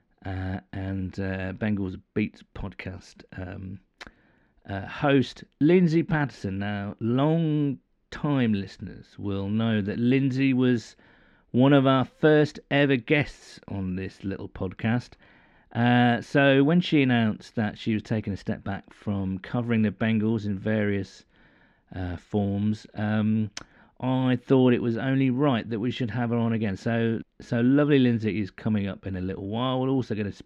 and uh, bengal's beats podcast um, uh, host lindsay patterson now long time listeners will know that lindsay was one of our first ever guests on this little podcast. Uh, so when she announced that she was taking a step back from covering the Bengals in various uh, forms, um, I thought it was only right that we should have her on again. So, so lovely, Lindsay is coming up in a little while. We're also going to